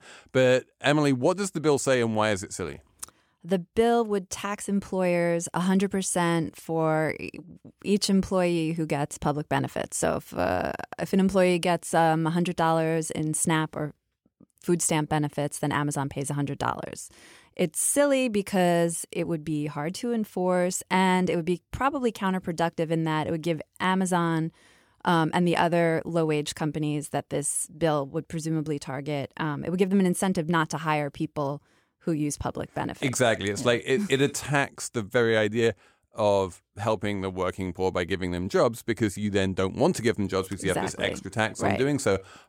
But, Emily, what does the bill say and why is it silly? the bill would tax employers 100% for each employee who gets public benefits so if uh, if an employee gets um, $100 in snap or food stamp benefits then amazon pays $100 it's silly because it would be hard to enforce and it would be probably counterproductive in that it would give amazon um, and the other low-wage companies that this bill would presumably target um, it would give them an incentive not to hire people who use public benefits exactly it's yeah. like it, it attacks the very idea of helping the working poor by giving them jobs because you then don't want to give them jobs because exactly. you have this extra tax on right. doing so